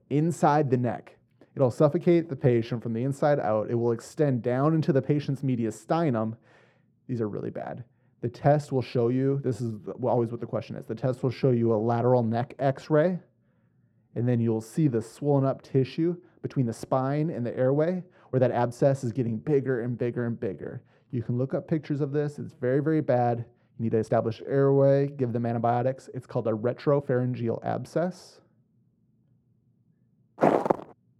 inside the neck. It'll suffocate the patient from the inside out. It will extend down into the patient's mediastinum. These are really bad. The test will show you this is always what the question is the test will show you a lateral neck x ray. And then you'll see the swollen up tissue between the spine and the airway where that abscess is getting bigger and bigger and bigger. You can look up pictures of this. It's very, very bad. You need to establish airway, give them antibiotics. It's called a retropharyngeal abscess.